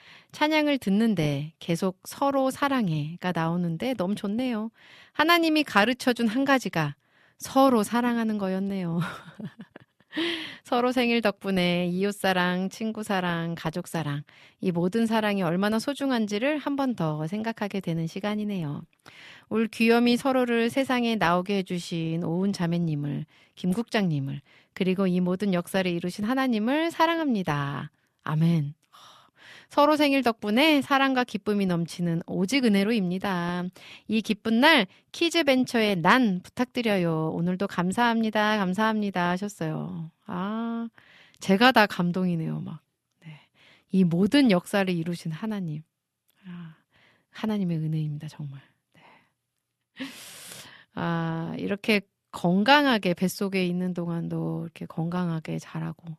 찬양을 듣는데 계속 서로 사랑해가 나오는데 너무 좋네요. 하나님이 가르쳐 준한 가지가 서로 사랑하는 거였네요. 서로 생일 덕분에 이웃사랑, 친구사랑, 가족사랑, 이 모든 사랑이 얼마나 소중한지를 한번더 생각하게 되는 시간이네요. 올 귀염이 서로를 세상에 나오게 해주신 오은 자매님을, 김국장님을, 그리고 이 모든 역사를 이루신 하나님을 사랑합니다. 아멘. 서로 생일 덕분에 사랑과 기쁨이 넘치는 오직 은혜로입니다 이 기쁜 날 키즈 벤처의 난 부탁드려요 오늘도 감사합니다 감사합니다 하셨어요 아~ 제가 다 감동이네요 막네이 모든 역사를 이루신 하나님 아~ 하나님의 은혜입니다 정말 네 아~ 이렇게 건강하게 뱃속에 있는 동안도 이렇게 건강하게 자라고